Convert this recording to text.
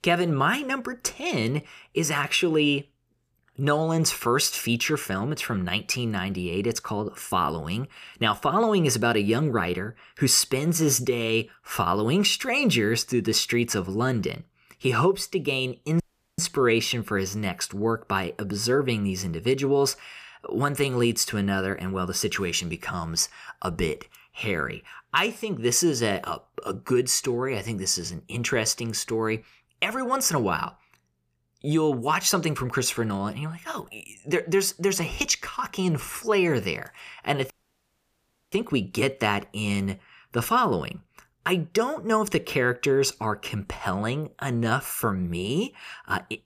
Kevin, my number 10 is actually Nolan's first feature film. It's from 1998. It's called Following. Now, following is about a young writer who spends his day following strangers through the streets of London. He hopes to gain inspiration for his next work by observing these individuals. One thing leads to another, and well, the situation becomes a bit hairy. I think this is a, a, a good story. I think this is an interesting story. Every once in a while, you'll watch something from Christopher Nolan, and you're like, oh, there, there's there's a Hitchcockian flair there. And I think we get that in the following. I don't know if the characters are compelling enough for me uh,